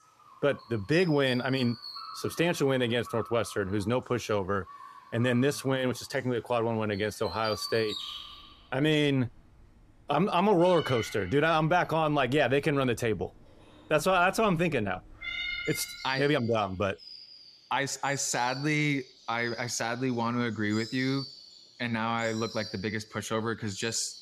But the big win, I mean, substantial win against Northwestern, who's no pushover. And then this win, which is technically a quad one win against Ohio State, I mean, I'm, I'm a roller coaster, dude. I'm back on like, yeah, they can run the table. That's what that's what I'm thinking now. It's I, maybe I'm dumb, but I, I sadly I, I sadly want to agree with you. And now I look like the biggest pushover because just